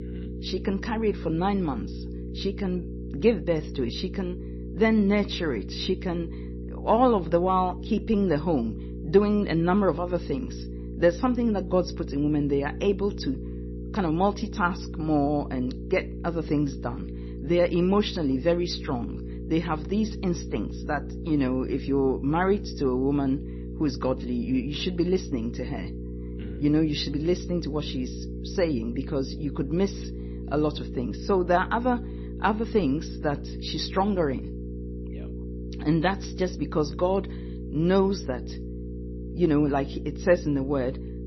she can carry it for nine months she can give birth to it she can then nurture it she can all of the while keeping the home doing a number of other things there's something that god's put in women they are able to kind of multitask more and get other things done they're emotionally very strong they have these instincts that, you know, if you're married to a woman who is godly, you, you should be listening to her. Mm-hmm. You know, you should be listening to what she's saying because you could miss a lot of things. So there are other, other things that she's stronger in. Yeah. And that's just because God knows that, you know, like it says in the word,